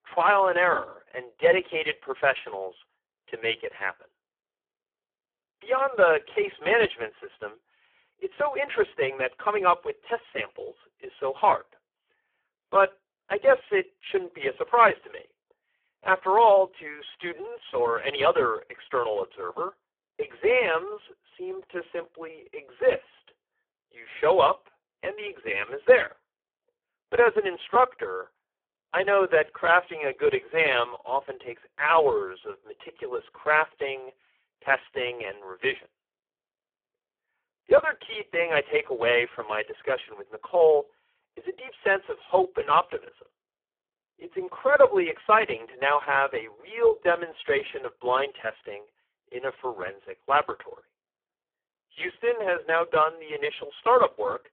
trial and error, and dedicated professionals to make it happen. Beyond the case management system, it's so interesting that coming up with test samples is so hard. But I guess it shouldn't be a surprise to me. After all, to students or any other external observer, exams seem to simply exist. You show up and the exam is there. But as an instructor, I know that crafting a good exam often takes hours of meticulous crafting, testing, and revision. The other key thing I take away from my discussion with Nicole is a deep sense of hope and optimism. It's incredibly exciting to now have a real demonstration of blind testing in a forensic laboratory. Houston has now done the initial startup work